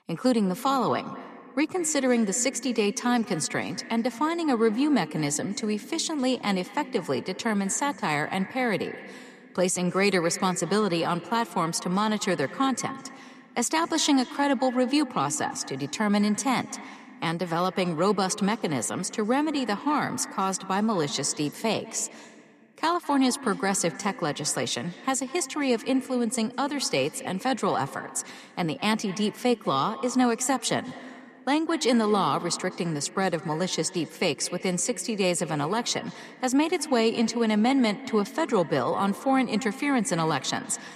including the following reconsidering the 60 day time constraint and defining a review mechanism to efficiently and effectively determine satire and parody, placing greater responsibility on platforms to monitor their content, establishing a credible review process to determine intent, and developing robust mechanisms to remedy the harms caused by malicious deepfakes. California's progressive tech legislation has a history of influencing other states and federal efforts, and the anti-deepfake law is no exception. Language in the law restricting the spread of malicious deepfakes within 60 days of an election has made its way into an amendment to a federal bill on foreign interference in elections